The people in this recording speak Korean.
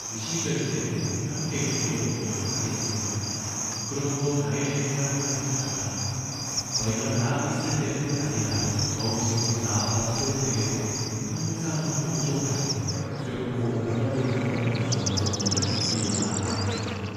우리 12절인데요, 우리 함께 읽도록 하겠습니다. 그러므로 나의 사랑하는 자들아, 너희가 나 있을 때뿐 아니라 더욱 지금 나 없을 때에도 항상 복종하여 두렵고 떨림으로 너희 구원을 이루라.